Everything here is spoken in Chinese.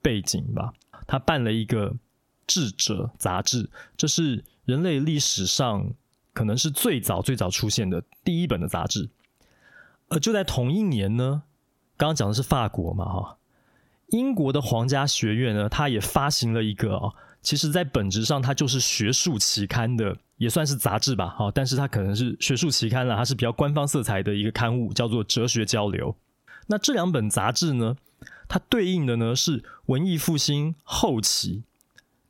背景吧。他办了一个智者杂志，这是人类历史上。可能是最早最早出现的第一本的杂志，而就在同一年呢，刚刚讲的是法国嘛哈，英国的皇家学院呢，它也发行了一个，其实在本质上它就是学术期刊的，也算是杂志吧哈，但是它可能是学术期刊了，它是比较官方色彩的一个刊物，叫做《哲学交流》。那这两本杂志呢，它对应的呢是文艺复兴后期